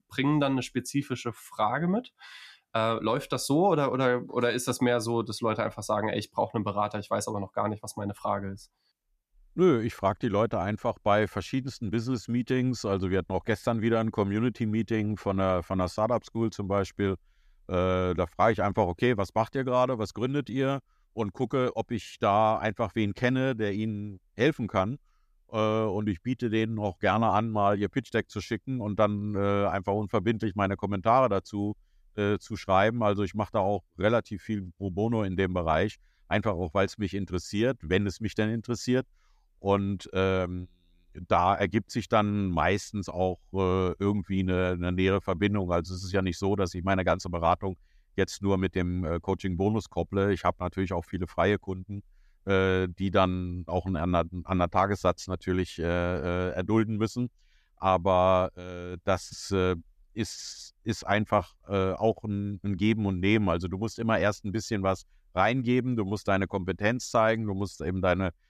bringen dann eine spezifische Frage mit. Äh, läuft das so oder, oder, oder ist das mehr so, dass Leute einfach sagen, ey, ich brauche einen Berater, ich weiß aber noch gar nicht, was meine Frage ist? Nö, ich frage die Leute einfach bei verschiedensten Business-Meetings, also wir hatten auch gestern wieder ein Community-Meeting von der von Startup School zum Beispiel, äh, da frage ich einfach, okay, was macht ihr gerade, was gründet ihr und gucke, ob ich da einfach wen kenne, der ihnen helfen kann. Äh, und ich biete denen auch gerne an, mal ihr Pitch-Deck zu schicken und dann äh, einfach unverbindlich meine Kommentare dazu äh, zu schreiben. Also ich mache da auch relativ viel pro bono in dem Bereich, einfach auch, weil es mich interessiert, wenn es mich denn interessiert. Und ähm, da ergibt sich dann meistens auch äh, irgendwie eine nähere eine Verbindung. Also es ist ja nicht so, dass ich meine ganze Beratung jetzt nur mit dem äh, Coaching-Bonus kopple. Ich habe natürlich auch viele freie Kunden, äh, die dann auch einen anderen Tagessatz natürlich äh, äh, erdulden müssen. Aber äh, das äh, ist, ist einfach äh, auch ein, ein Geben und Nehmen. Also du musst immer erst ein bisschen was reingeben, du musst deine Kompetenz zeigen, du musst eben deine...